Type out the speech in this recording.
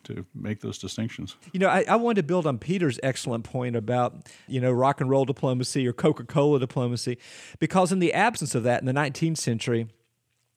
to make those distinctions you know I, I wanted to build on peter's excellent point about you know rock and roll diplomacy or coca-cola diplomacy because in the absence of that in the 19th century